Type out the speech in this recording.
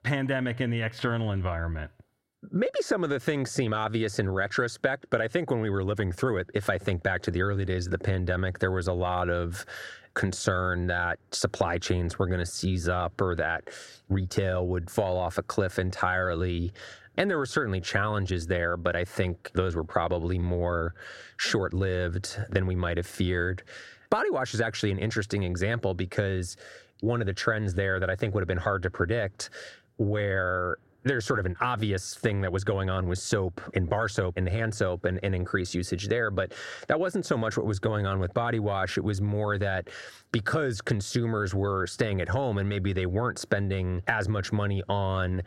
pandemic and the external environment Maybe some of the things seem obvious in retrospect but I think when we were living through it if I think back to the early days of the pandemic there was a lot of concern that supply chains were going to seize up or that retail would fall off a cliff entirely and there were certainly challenges there but I think those were probably more Short lived than we might have feared. Body wash is actually an interesting example because one of the trends there that I think would have been hard to predict, where there's sort of an obvious thing that was going on with soap and bar soap and hand soap and, and increased usage there but that wasn't so much what was going on with body wash it was more that because consumers were staying at home and maybe they weren't spending as much money on